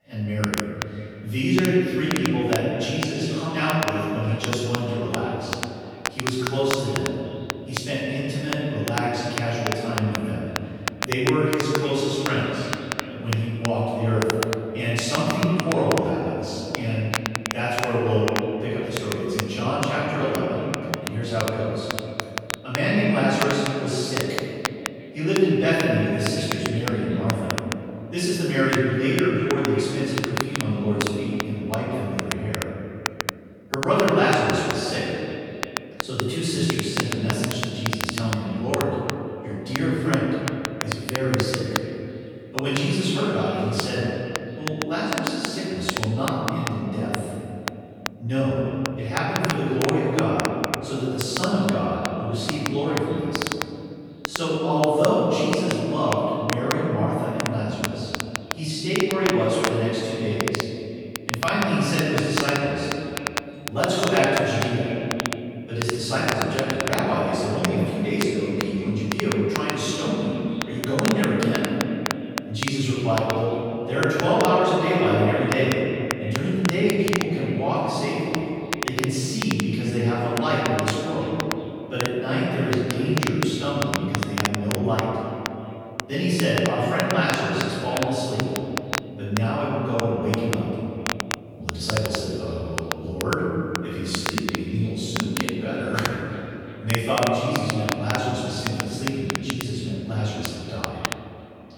and Mary. These are three people that Jesus hung out with when he just wanted to relax. He was close to them. He spent intimate, relaxed, casual time with them. They were his closest friends when he walked the earth. And something horrible happens. And that's where we'll pick up the story. It's in John chapter 11. And here's how it goes A man named Lazarus was sick, he lived in Bethany with his sisters, Mary and Martha. This is the Mary who later poured the expensive perfume on the Lord's feet and wiped them with her hair. Her brother Lazarus was sick. So the two sisters sent a message to Jesus telling him, "Lord, your dear friend is very sick." But when Jesus heard about it, he said, "Well, Lazarus's sickness will not end in death. No, it happened for the glory of God, so that the Son of God will receive glory from this." So, although Jesus loved Mary, Martha, and Lazarus, he stayed where he was for the next two days. And finally, he said to his disciples, Let's go back to Judea. But his disciples objected. Rabbi, they said, only a few days ago the people in Judea were trying to stone you. Are you going there again? And Jesus replied, Well, there are 12 hours of daylight in every day. And during the day, people can walk safely, they can see because they have the light of this world. But at night there is danger of stumbling because they have no light. Then he said, Our friend Lazarus has fallen asleep, but now I will go and wake him up. Well, the disciples said, uh, Well, Lord, if he's sleeping, he'll soon get better. and they thought Jesus meant Lazarus was simply sleeping, but Jesus meant Lazarus had died.